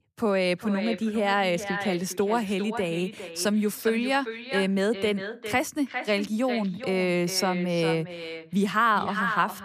På, øh, på nogle af de her, øh, skal vi kalde det store helligdage, som jo følger øh, med den kristne religion, øh, som øh, vi har og har